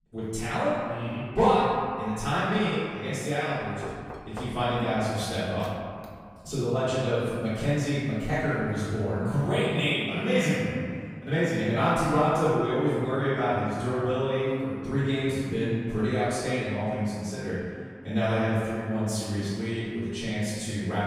with talent, mm-hmm. but in the time being, against the Islanders, they keep finding guys who step up. So the legend of Mackenzie McKeckern was born. Great name, by An amazing the way. name. An amazing name. And Auntie Ranta, who we always worry about, his durability for three games has been pretty outstanding, all things considered. And now they have a three one series lead with a chance to wrap